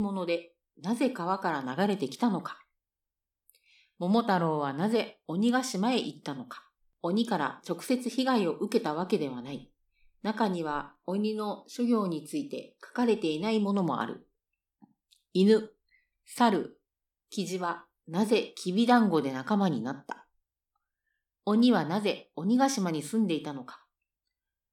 者でなぜ川から流れてきたのか桃太郎はなぜ鬼が島へ行ったのか鬼から直接被害を受けたわけではない。中には鬼の諸行について書かれていないものもある。犬、猿、雉はなぜきび団子で仲間になった鬼はなぜ鬼ヶ島に住んでいたのか